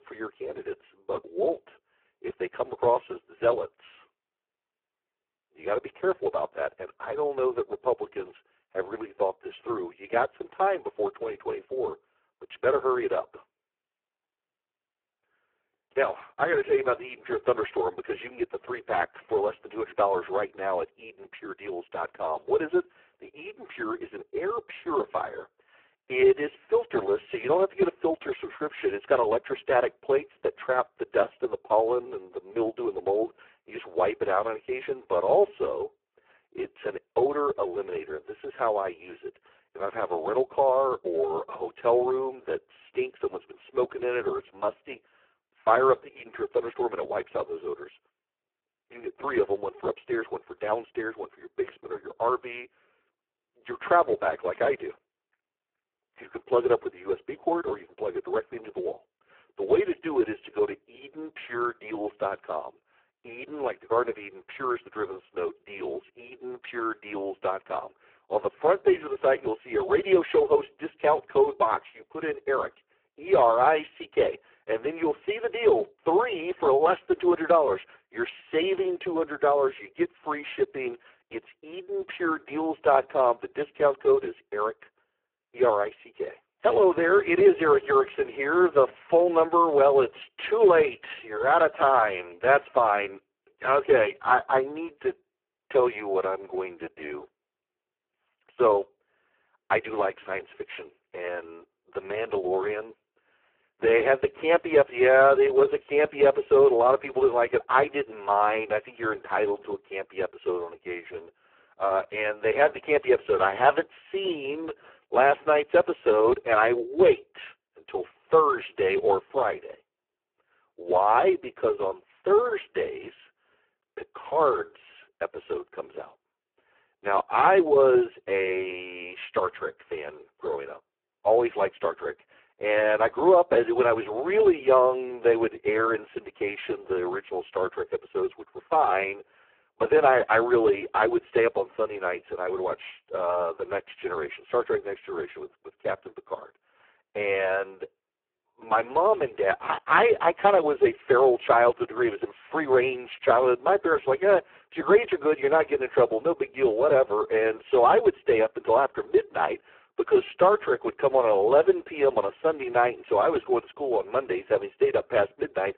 for your candidates but won't if they come across as zealots. You got to be careful about that. And I don't know that Republicans have really thought this through. You got some time before 2024, but you better hurry it up. Now, I got to tell you about the Eden Pure Thunderstorm because you can get the three pack for less than $200 right now at EdenPureDeals.com. What is it? The Eden Pure is an air purifier. It is filterless, so you don't have to get a filter subscription. It's got electrostatic plates that trap the dust and the pollen and the mildew and the mold. You just wipe it out on occasion, but also it's an odor eliminator. And this is how I use it. If I have a rental car or a hotel room that stinks, someone's been smoking in it or it's musty, fire up the Eden Pure Thunderstorm and it wipes out those odors. You can get three of them one for upstairs, one for downstairs, one for your basement or your RV, your travel bag, like I do. You can plug it up with a USB cord, or you can plug it directly into the wall. The way to do it is to go to EdenPureDeals.com. Eden, like the Garden of Eden, pure as the driven snow. Deals. EdenPureDeals.com. On the front page of the site, you'll see a radio show host discount code box. You put in Eric, E-R-I-C-K, and then you'll see the deal: three for less than two hundred dollars. You're saving two hundred dollars. You get free shipping. It's EdenPureDeals.com. The discount code is Eric. E R I C K. Hello there. It is Eric Erickson here. The full number, well, it's too late. You're out of time. That's fine. Okay. I, I need to tell you what I'm going to do. So, I do like science fiction and The Mandalorian. They had the campy episode. Yeah, it was a campy episode. A lot of people didn't like it. I didn't mind. I think you're entitled to a campy episode on occasion. Uh, and they had the campy episode. I haven't seen last night's episode, and I wait until Thursday or Friday. Why? Because on Thursdays, Picard's episode comes out. Now, I was a Star Trek fan growing up. Always liked Star Trek. And I grew up as when I was really young, they would air in syndication the original Star Trek episodes, which were fine. But then I, I really, I would stay up on Sunday nights and I would watch uh, The Next Generation, Star Trek the Next Generation with, with Captain Picard. And my mom and dad, I, I, I kind of was a feral child to a degree. It was a free-range childhood. My parents were like, eh, if your grades are good, you're not getting in trouble, no big deal, whatever. And so I would stay up until after midnight because Star Trek would come on at 11 p.m. on a Sunday night. And so I was going to school on Mondays, having stayed up past midnight